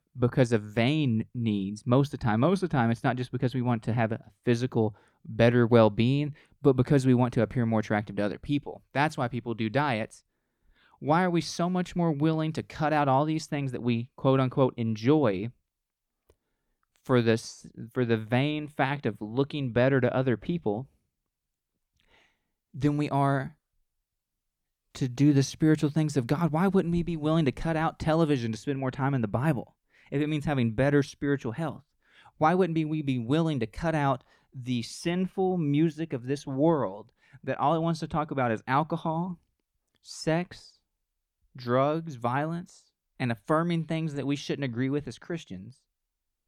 because of vain needs most of the time most of the time it's not just because we want to have a physical better well-being but because we want to appear more attractive to other people that's why people do diets why are we so much more willing to cut out all these things that we quote unquote enjoy for, this, for the vain fact of looking better to other people than we are to do the spiritual things of God. Why wouldn't we be willing to cut out television to spend more time in the Bible if it means having better spiritual health? Why wouldn't we be willing to cut out the sinful music of this world that all it wants to talk about is alcohol, sex, drugs, violence, and affirming things that we shouldn't agree with as Christians?